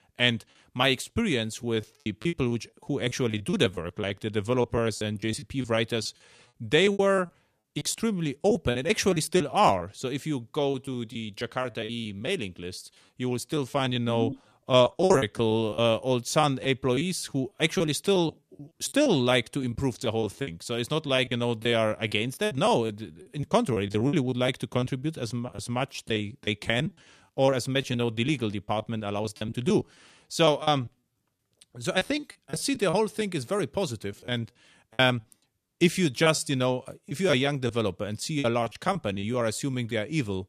And my experience with the people who who actually do the work, like the developers and JCP writers, they were extremely open, and actually still are. So if you go to the Jakarta e mailing list, you will still find, you know, uh, Oracle uh, old Sun employees who actually still still like to improve the whole thing. So it's not like you know they are against that. No, it, in contrary, they really would like to contribute as mu- as much they they can or as much you know the legal department allows them to do so um so i think i see the whole thing is very positive positive. and um if you just you know if you're a young developer and see a large company you are assuming they are evil